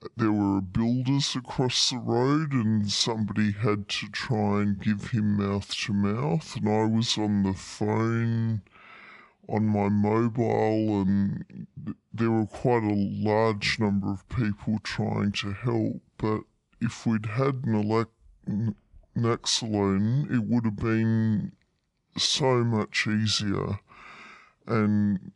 there were builders across the road, and somebody had to try and give him mouth to mouth. And I was on the phone, on my mobile, and there were quite a large number of people trying to help, but. If we'd had Naxalone, it would have been so much easier. And,